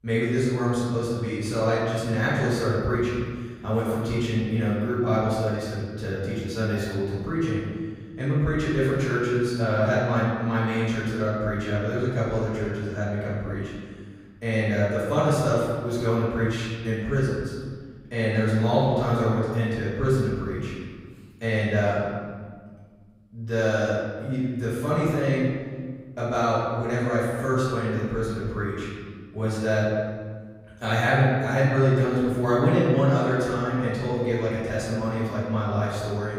Maybe this is where I'm supposed to be. So I just naturally started preaching. I went from teaching, you know, group Bible studies to, to teaching Sunday school to preaching, and would preach at different churches. Uh, had my my main church that I'd preach at, but there's a couple other churches that had me come preach. And uh, the funnest stuff was going to preach in prisons, and there was multiple times where I went into a prison to preach. And um, the the funny thing about whenever I first went into the prison to preach was that I haven't I hadn't really done this before. I went in one other time and told gave like a testimony of like my life story,